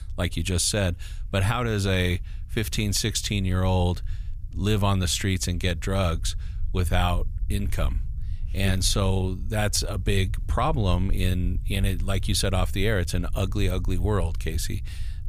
like you just said but how does a 15 16 year old live on the streets and get drugs without income? And so that's a big problem in in it, like you said off the air. It's an ugly, ugly world, Casey.